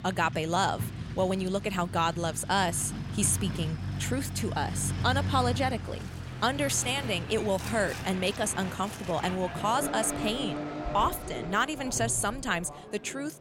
agape love. Well, when you look at how God loves us, he's speaking truth to us unapologetically, understanding it will hurt and make us uncomfortable and will cause us pain often, not even just sometimes. The truth